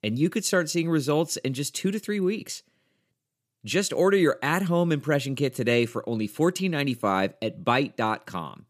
and you could start seeing results in just two to three weeks. Just order your at home impression kit today for only $14.95 at bite.com.